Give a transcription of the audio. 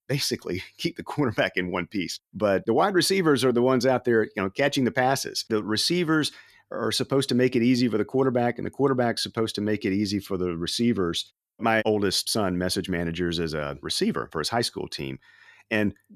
basically keep the quarterback in one piece but the wide receivers are the ones out there you know catching the passes the receivers are supposed to make it easy for the quarterback and the quarterback's supposed to make it easy for the receivers my oldest son message managers is a receiver for his high school team and